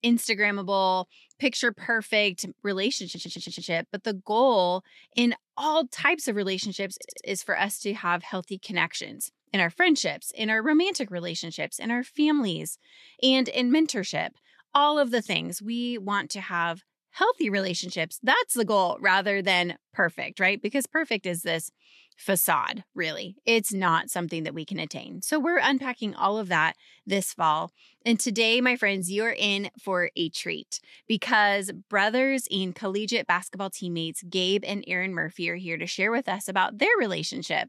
instagrammable, picture-perfect relationship, but the goal in all types of relationships is for us to have healthy connections in our friendships in our romantic relationships in our families and in mentorship all of the things we want to have healthy relationships that's the goal rather than perfect right because perfect is this facade really it's not something that we can attain so we're unpacking all of that this fall and today my friends you are in for a treat because brothers in collegiate basketball teammates Gabe and Aaron Murphy are here to share with us about their relationship